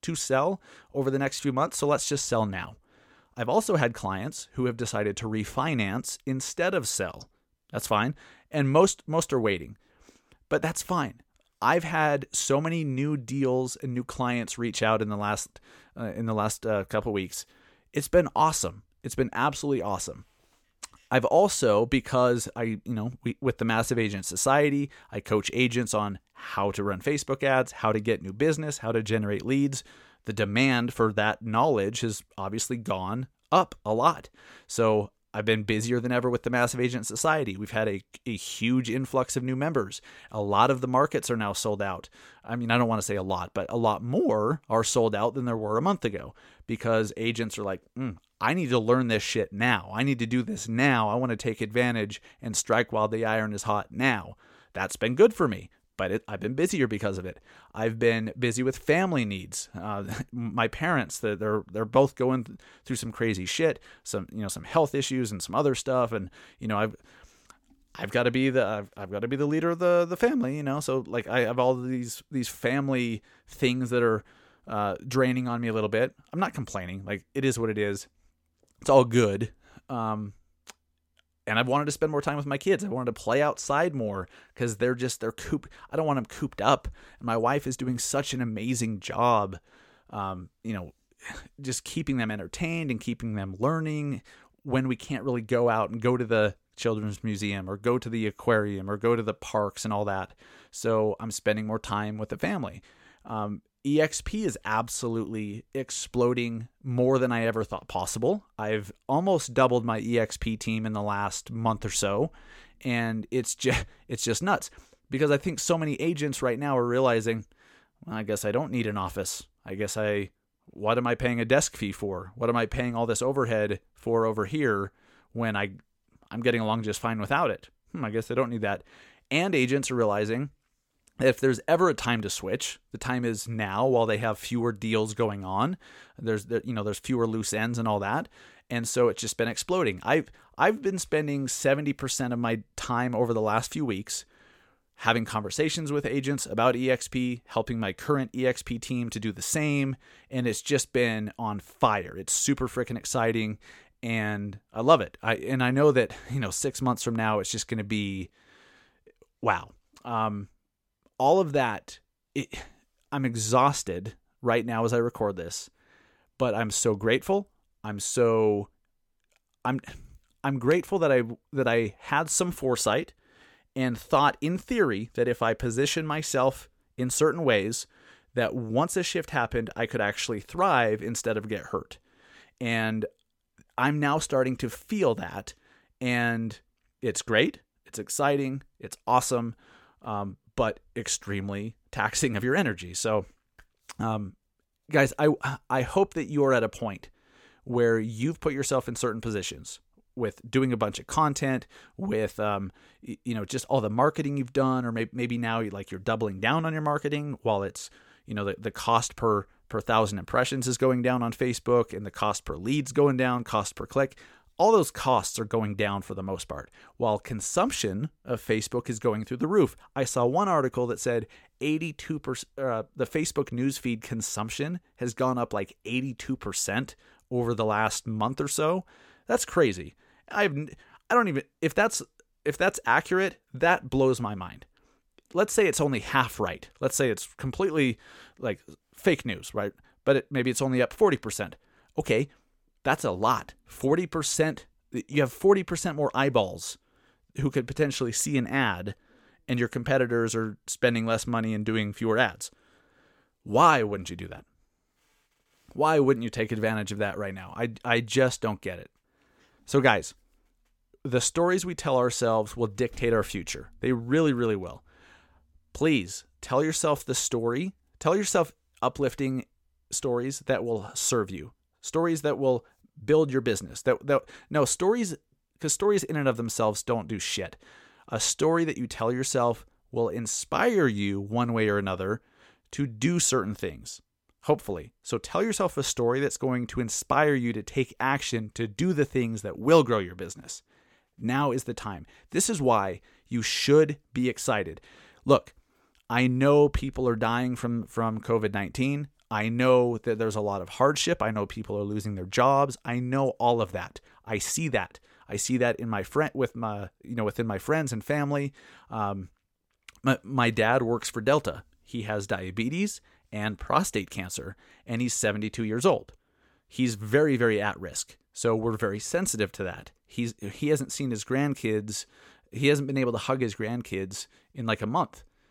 to sell over the next few months so let's just sell now i've also had clients who have decided to refinance instead of sell that's fine and most most are waiting but that's fine i've had so many new deals and new clients reach out in the last uh, in the last uh, couple of weeks it's been awesome it's been absolutely awesome. I've also, because I, you know, we, with the Massive Agent Society, I coach agents on how to run Facebook ads, how to get new business, how to generate leads. The demand for that knowledge has obviously gone up a lot. So I've been busier than ever with the Massive Agent Society. We've had a, a huge influx of new members. A lot of the markets are now sold out. I mean, I don't want to say a lot, but a lot more are sold out than there were a month ago because agents are like, hmm. I need to learn this shit now. I need to do this now. I want to take advantage and strike while the iron is hot now. That's been good for me, but it, I've been busier because of it. I've been busy with family needs. Uh, my parents—they're—they're they're both going through some crazy shit. Some, you know, some health issues and some other stuff. And you know, I've—I've got to be the—I've I've, got to be the leader of the the family. You know, so like I have all these, these family things that are uh, draining on me a little bit. I'm not complaining. Like it is what it is. It's all good. Um, and I've wanted to spend more time with my kids. I wanted to play outside more because they're just, they're cooped. I don't want them cooped up. And my wife is doing such an amazing job, um, you know, just keeping them entertained and keeping them learning when we can't really go out and go to the children's museum or go to the aquarium or go to the parks and all that. So I'm spending more time with the family. Um, EXP is absolutely exploding more than I ever thought possible. I've almost doubled my EXP team in the last month or so and it's just it's just nuts because I think so many agents right now are realizing, well, I guess I don't need an office. I guess I what am I paying a desk fee for? What am I paying all this overhead for over here when I I'm getting along just fine without it. Hmm, I guess I don't need that. And agents are realizing if there's ever a time to switch the time is now while they have fewer deals going on there's you know there's fewer loose ends and all that and so it's just been exploding i've i've been spending 70% of my time over the last few weeks having conversations with agents about exp helping my current exp team to do the same and it's just been on fire it's super freaking exciting and i love it i and i know that you know 6 months from now it's just going to be wow um all of that, it, I'm exhausted right now as I record this, but I'm so grateful. I'm so, I'm, I'm grateful that I that I had some foresight, and thought in theory that if I position myself in certain ways, that once a shift happened, I could actually thrive instead of get hurt, and I'm now starting to feel that, and it's great. It's exciting. It's awesome. Um but extremely taxing of your energy so um, guys I, I hope that you're at a point where you've put yourself in certain positions with doing a bunch of content with um, you know just all the marketing you've done or maybe, maybe now you, like you're doubling down on your marketing while it's you know the, the cost per, per thousand impressions is going down on facebook and the cost per leads going down cost per click all those costs are going down for the most part, while consumption of Facebook is going through the roof. I saw one article that said 82 uh, percent. The Facebook newsfeed consumption has gone up like 82 percent over the last month or so. That's crazy. I I don't even if that's if that's accurate, that blows my mind. Let's say it's only half right. Let's say it's completely like fake news, right? But it, maybe it's only up 40 percent. Okay. That's a lot. 40%. You have 40% more eyeballs who could potentially see an ad, and your competitors are spending less money and doing fewer ads. Why wouldn't you do that? Why wouldn't you take advantage of that right now? I, I just don't get it. So, guys, the stories we tell ourselves will dictate our future. They really, really will. Please tell yourself the story, tell yourself uplifting stories that will serve you. Stories that will build your business. That, that no stories, because stories in and of themselves don't do shit. A story that you tell yourself will inspire you one way or another to do certain things. Hopefully, so tell yourself a story that's going to inspire you to take action to do the things that will grow your business. Now is the time. This is why you should be excited. Look, I know people are dying from from COVID nineteen. I know that there's a lot of hardship. I know people are losing their jobs. I know all of that. I see that. I see that in my friend with my, you know, within my friends and family. Um, my, my dad works for Delta. He has diabetes and prostate cancer, and he's 72 years old. He's very, very at risk. So we're very sensitive to that. He's he hasn't seen his grandkids. He hasn't been able to hug his grandkids in like a month.